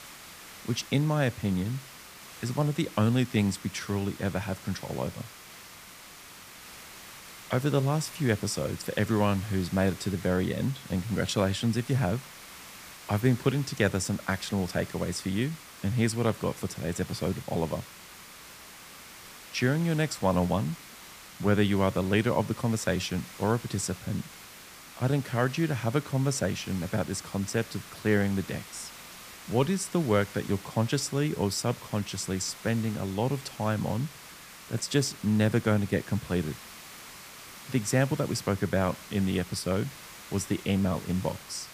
which in my opinion is one of the only things we truly ever have control over over the last few episodes, for everyone who's made it to the very end, and congratulations if you have, I've been putting together some actionable takeaways for you. And here's what I've got for today's episode of Oliver. During your next one on one, whether you are the leader of the conversation or a participant, I'd encourage you to have a conversation about this concept of clearing the decks. What is the work that you're consciously or subconsciously spending a lot of time on that's just never going to get completed? The example that we spoke about in the episode was the email inbox.